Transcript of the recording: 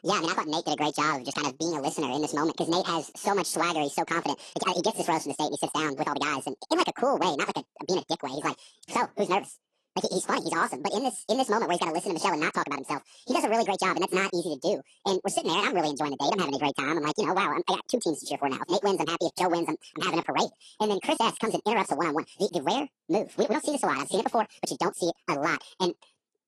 Yeah, I mean, I thought Nate did a great job of just kind of being a listener in this moment because Nate has so much swagger. He's so confident. He gets this rose from the state and he sits down with all the guys and in like a cool way, not like a, a being a dick way. He's like, "So, who's nervous?" Like he, he's funny, he's awesome. But in this in this moment where he's got to listen to Michelle and not talk about himself, he does a really great job, and that's not easy to do. And we're sitting there, and I'm really enjoying the date. I'm having a great time. I'm like, you know, wow, I'm, I got two teams to cheer for now. If Nate wins, I'm happy. If Joe wins, I'm I'm having a parade. And then Chris S comes and interrupts a one-on-one. The the rare move. We we don't see this a lot. I've seen it before, but you don't see it a lot. And.